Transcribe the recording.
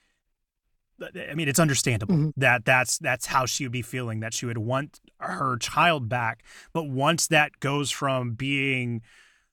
I mean it's understandable mm-hmm. that that's that's how she would be feeling that she would want her child back. But once that goes from being